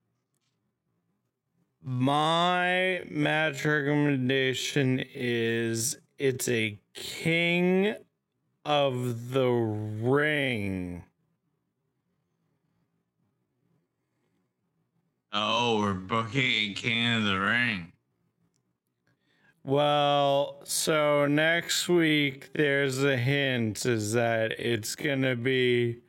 my match recommendation is it's a King of the Ring. Oh, we're booking a King of the Ring. Well, so next week there's a hint is that it's going to be